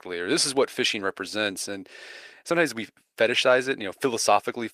or this is what fishing represents. And sometimes we fetishize it, you know, philosophically